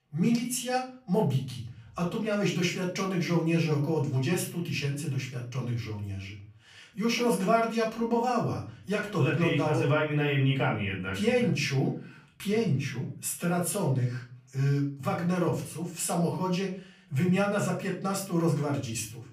milicja, mobiki. A tu miałeś doświadczonych żołnierzy, około 20 tysięcy doświadczonych żołnierzy. Już rozgwardia próbowała. Jak to Lepiej wyglądało? Lepiej nazywajmy najemnikami jednak. Pięciu, pięciu straconych Wagnerowców w samochodzie wymiana za 15 rozgwardzistów.